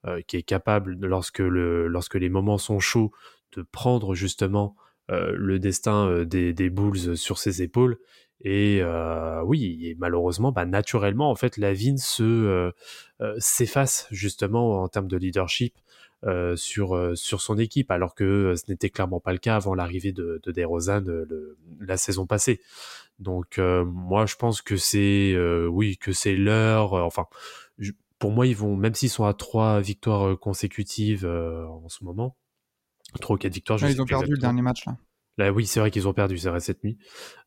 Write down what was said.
qui est capable, lorsque, le, lorsque les moments sont chauds, de prendre justement euh, le destin des, des Bulls sur ses épaules. Et euh, oui, et malheureusement, bah, naturellement, en fait, la vine se euh, euh, s'efface justement en termes de leadership. Euh, sur, euh, sur son équipe, alors que euh, ce n'était clairement pas le cas avant l'arrivée de, de Deyrosane euh, la saison passée. Donc, euh, moi, je pense que c'est... Euh, oui, que c'est l'heure... Euh, enfin, je, pour moi, ils vont... Même s'ils sont à trois victoires consécutives euh, en ce moment... trois victoires je là, sais Ils ont perdu exactement. le dernier match, là. là. Oui, c'est vrai qu'ils ont perdu, c'est vrai, cette nuit. Euh,